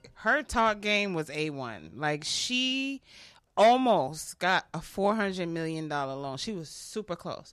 her talk game was a one. Like she almost got a four hundred million dollar loan. She was super